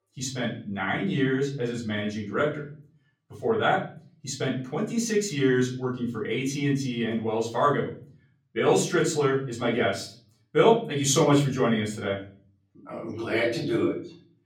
he spent 9 years as its managing director. Before that, he spent 26 years working for AT&T and Wells Fargo. Bill Stritzler is my guest. Bill, thank you so much for joining us today. I'm glad to do it.